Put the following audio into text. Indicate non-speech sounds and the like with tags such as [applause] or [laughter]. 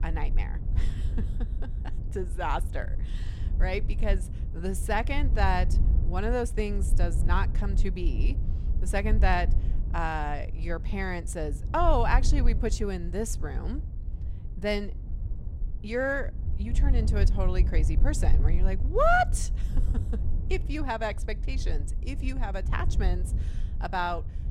a nightmare, [laughs] disaster, right? Because the second that one of those things does not come to be, the second that uh, your parent says, "Oh, actually, we put you in this room," then you're you turn into a totally crazy person, where you're like, "What?" [laughs] if you have expectations if you have attachments about